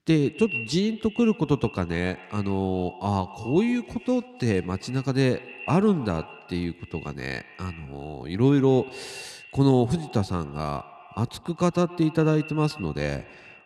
てちょっとジーンとくることとかねあのー、あこういうことって街中であるんだっていうことがね、あのー、いろいろこの藤田さんが熱く語っていただいてますので